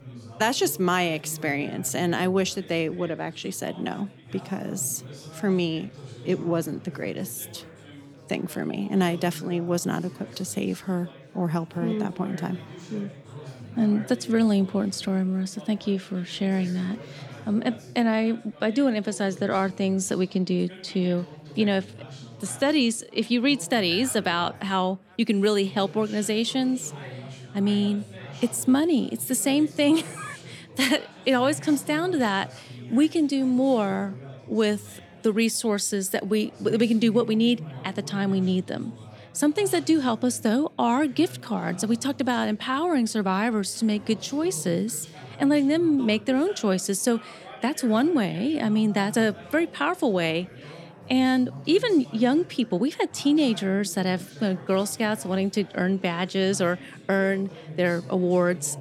that's just my experience. And I wish that they would have actually said no because. For me, it wasn't the greatest thing for me, and I definitely was not equipped to save her or help her mm. at that point in time. Mm. And that's a really important, story, Marissa. Thank you for sharing that. Um, and, and I, I do want to emphasize there are things that we can do to, you know, if the studies, if you read studies about how you can really help organizations, I mean, it's money. It's the same thing that it always comes down to. That we can do more with the resources that we we can do what we need at the time we need them some things that do help us though are gift cards and we talked about empowering survivors to make good choices and letting them make their own choices so that's one way i mean that's a very powerful way and even young people we've had teenagers that have girl scouts wanting to earn badges or earn their awards